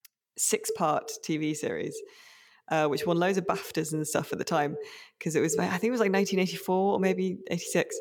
six part TV series. Uh, which won loads of Baftas and stuff at the time, because it was—I think it was like 1984 or maybe 86.